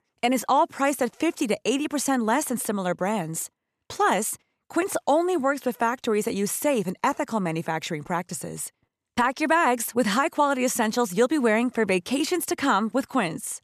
And is all priced at 50 to 80% less than similar brands. Plus, Quince only works with factories that use safe and ethical manufacturing practices. Pack your bags with high-quality essentials you'll be wearing for vacations to come with Quince.